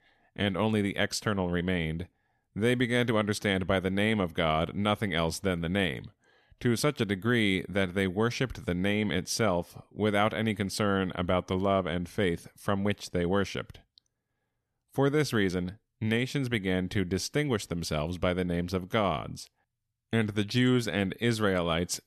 and only the external remained, they began to understand by the name of God nothing else than the name, to such a degree that they worshipped the name itself without any concern about the love and faith from which they worshipped. For this reason, nations began to distinguish themselves by the names of gods, and the Jews and Israelites